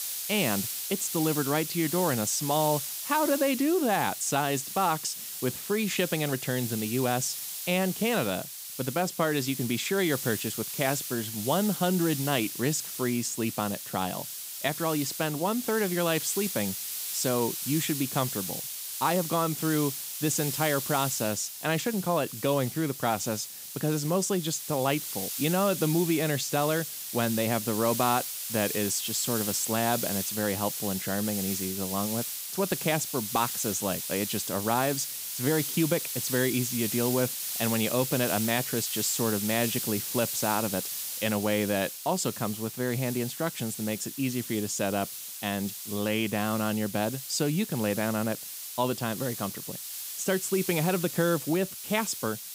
and it's delivered right to your door in a small, how do they do that sized box with free shipping and returns in the US and Canada. But the best part is, you can be sure of your purchase with Casper's 100 night risk free sleep on it trial after all you spend one third of your life sleeping so you should be comfortable i have gone through this entire process and i shouldn't call it going through the process because it's mostly just delightful you know the movie interstellar when they have the robot that is just sort of a slab and it's very helpful and charming and easy to get along with it's what the casper box is like. like it just arrives it's very cubic it's very easy to deal with and when you open it a mattress just sort of magically flips out of it in a way that also comes with very handy instructions that makes it easy for you to set up and lay down on your bed so you can lay down on it all the time very comfortably. Start sleeping ahead of the curve with Casper.